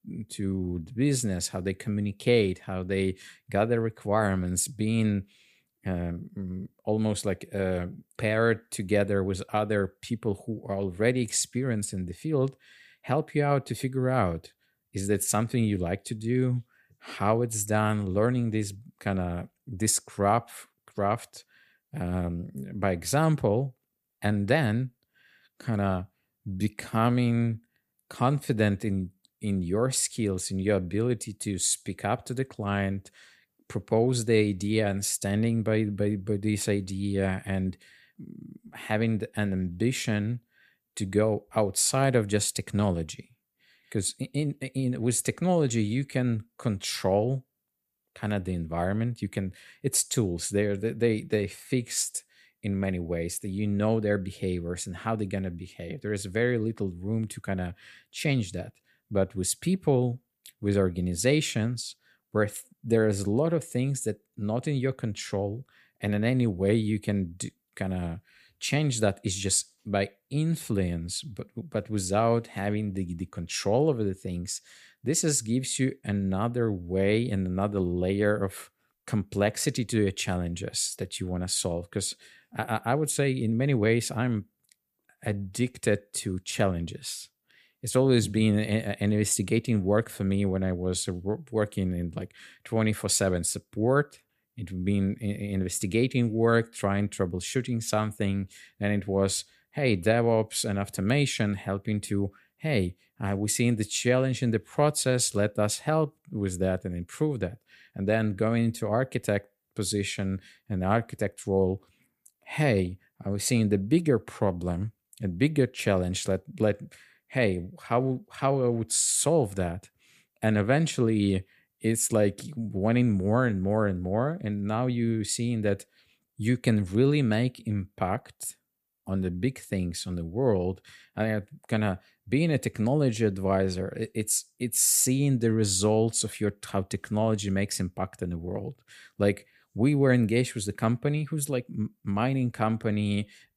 to the business, how they communicate, how they gather requirements, being um, almost like uh, paired together with other people who are already experienced in the field, help you out to figure out is that something you like to do, how it's done, learning this kind of this craft, craft um, by example, and then kind of becoming confident in in your skills in your ability to speak up to the client propose the idea and standing by by by this idea and having the, an ambition to go outside of just technology because in, in in with technology you can control kind of the environment you can it's tools they're they they, they fixed in many ways that you know their behaviors and how they're gonna behave there is very little room to kind of change that but with people with organizations where th- there is a lot of things that not in your control and in any way you can kind of change that is just by influence but but without having the, the control over the things this is gives you another way and another layer of complexity to your challenges that you want to solve because I, I would say in many ways i'm addicted to challenges it's always been an investigating work for me when i was working in like 24 7 support it would been investigating work trying troubleshooting something and it was hey devops and automation helping to Hey, are we seeing the challenge in the process? Let us help with that and improve that. And then going into architect position and architect role. Hey, I was seeing the bigger problem, a bigger challenge? Let let. Hey, how how I would solve that? And eventually, it's like wanting more and more and more. And now you are seeing that you can really make impact on the big things on the world. I kind of. Being a technology advisor, it's it's seeing the results of your how technology makes impact in the world. Like we were engaged with the company, who's like mining company